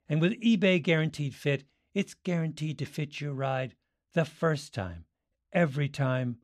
And with eBay Guaranteed Fit, it's guaranteed to fit your ride the first time, every time,